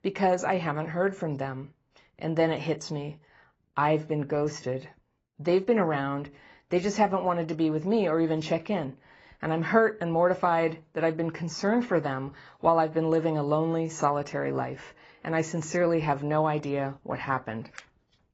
because I haven't heard from them. And then it hits me I've been ghosted. They've been around. They just haven't wanted to be with me or even check in. And I'm hurt and mortified that I've been concerned for them while I've been living a lonely, solitary life. And I sincerely have no idea what happened.